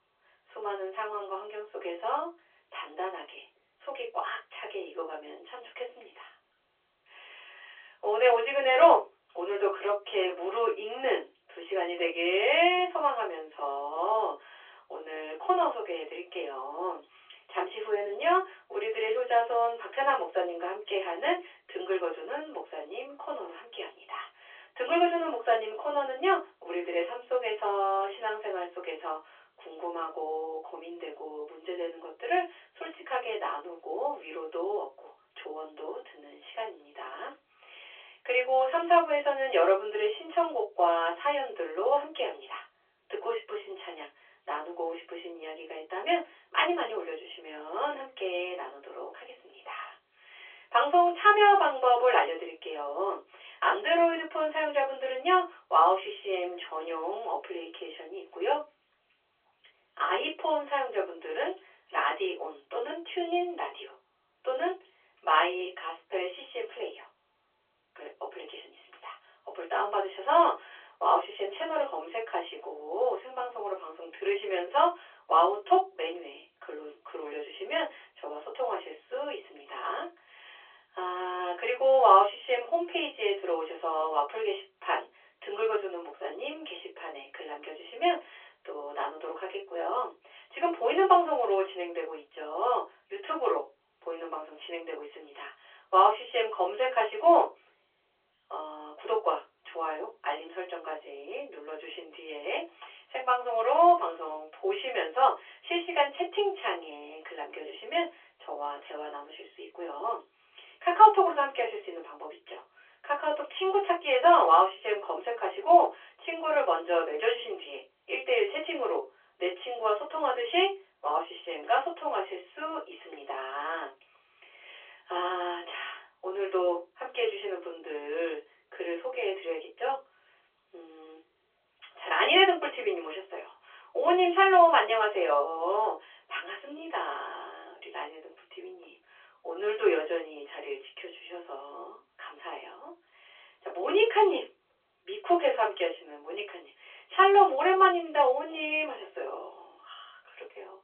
수많은 상황과 환경 속에서 단단하게 속이 꽉 차게 익어가면 참 좋겠습니다. 오늘 오직근해로 오늘도 그렇게 무르익는 두 시간이 되길 소망하면서 오늘 코너 소개해 드릴게요. 잠시 후에는요, 우리들의 효자손 박태남 목사님과 함께하는 등글거주는 목사님 코너로 함께 합니다. 등글거주는 목사님 코너는요, 우리들의 삶 속에서, 신앙생활 속에서 궁금하고 고민되고 문제되는 것들을 솔직하게 나누고 위로도 얻고 조언도 듣는 시간입니다. 그리고 3, 4부에서는 여러분들의 신청곡과 사연들로 함께 합니다. 듣고 싶으신 찬양, 나누고 싶으신 이야기가 있다면 많이 많이 올려주시면 함께 나누도록 하겠습니다. 방송 참여 방법을 알려드릴게요. 안드로이드폰 사용자분들은요. 와우 CCM 전용 어플리케이션이 있고요. 아이폰 사용자분들은 라디온 또는 튜닝 라디오 또는 마이 가스펠 CCM 플레이어 그 어플리케이션이 있습니다. 어플 다운 받으셔서 와우 CCM 채널을 검색하시고 생방송으로 방송 들으시면서 와우톡 메뉴에 글글 올려주시면 저와 소통하실 수 있습니다. 아 그리고 와우 CCM 홈페이지에 들어오셔서 와플 게시판 등글거주는 목사님 게시판에 글 남겨주시면 또 나누도록 하겠고요. 지금 보이는 방송으로 진행되고 있죠. 유튜브로 보이는 방송 진행되고 있습니다. 와우 CCM 검색하시고. 어, 구독과 좋아요, 알림 설정까지 눌러주신 뒤에 생방송으로 방송 보시면서 실시간 채팅창에 글 남겨주시면 저와 대화 나누실 수 있고요. 카카오톡으로도 함께 하실 수 있는 방법 있죠. 카카오톡 친구 찾기에서 와우씨쌤 검색하시고 친구를 먼저 맺어주신 뒤에 1대1 채팅으로 내 친구와 소통하듯이 와우씨쌤과 소통하실 수 있습니다. 아, 자. 오늘도 함께 해주시는 분들 글을 소개해 드려야겠죠? 음. 자, 라니네 등불TV님 오셨어요. 오우님, 샬롬, 안녕하세요. 반갑습니다. 우리 라니네 등불TV님. 오늘도 여전히 자리를 지켜주셔서 감사해요. 자, 모니카님. 미쿡에서 함께 하시는 모니카님. 샬롬, 오랜만입니다. 오우님 하셨어요. 하, 그러게요.